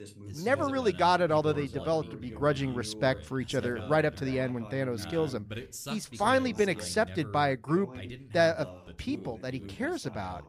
Never really got it, although they developed a begrudging respect for each other right up to the end when Thanos kills him. He's finally been accepted by a group that, of people that he cares about,